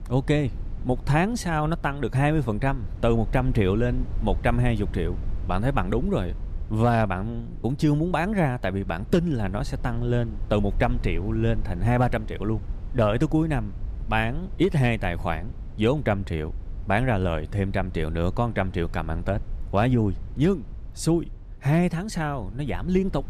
Ok, một tháng sau nó tăng được 20%, từ 100 triệu lên 120 triệu. Bạn thấy bạn đúng rồi, và bạn cũng chưa muốn bán ra tại vì bạn tin là nó sẽ tăng lên từ 100 triệu lên thành 2-300 triệu luôn. Đợi tới cuối năm, bán ít hai tài khoản Với 100 triệu, bán ra lời thêm trăm triệu nữa, có 100 triệu cầm ăn Tết. Quá vui, nhưng xui, hai tháng sau nó giảm liên tục.